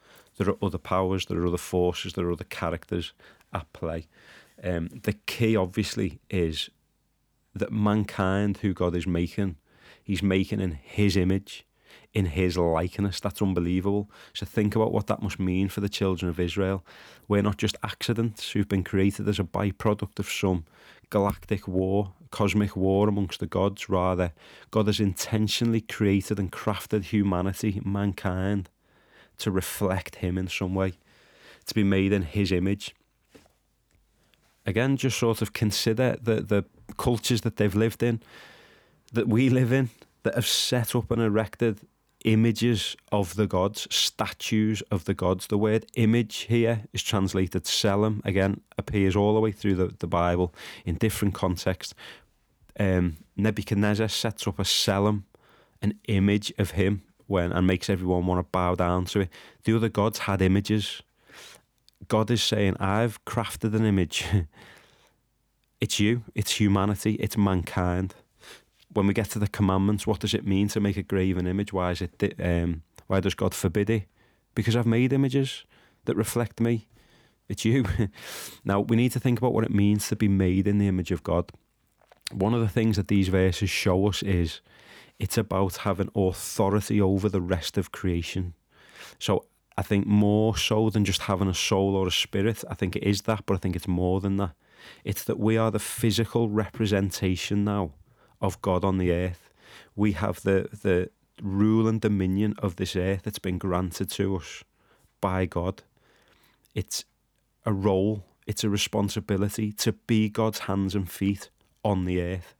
there are other powers there are other forces there are other characters at play. Um, the key obviously is that mankind who God is making he's making in his image. In his likeness. That's unbelievable. So, think about what that must mean for the children of Israel. We're not just accidents who've been created as a byproduct of some galactic war, cosmic war amongst the gods. Rather, God has intentionally created and crafted humanity, mankind, to reflect him in some way, to be made in his image. Again, just sort of consider the, the cultures that they've lived in, that we live in, that have set up and erected images of the gods, statues of the gods. the word image here is translated selim again appears all the way through the, the Bible in different contexts um, Nebuchadnezzar sets up a selim, an image of him when and makes everyone want to bow down to it. The other gods had images. God is saying I've crafted an image. it's you, it's humanity, it's mankind. When we get to the commandments, what does it mean to make a graven image? Why is it th- um, why does God forbid it? Because I've made images that reflect me. It's you. now we need to think about what it means to be made in the image of God. One of the things that these verses show us is it's about having authority over the rest of creation. So I think more so than just having a soul or a spirit. I think it is that, but I think it's more than that. It's that we are the physical representation now of God on the earth. We have the the rule and dominion of this earth that's been granted to us by God. It's a role, it's a responsibility to be God's hands and feet on the earth,